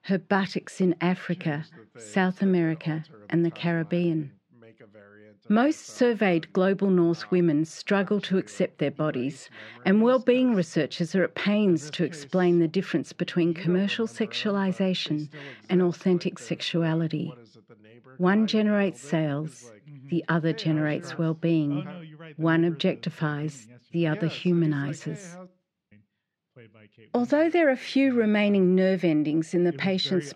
her buttocks in Africa, South America, and the Caribbean. Most surveyed Global North women struggle to accept their bodies, and wellbeing researchers are at pains to explain the difference between commercial sexualisation and authentic sexuality. One generates sales, the other generates wellbeing. One objectifies, the other humanises. Although there are few remaining nerve endings in the patient's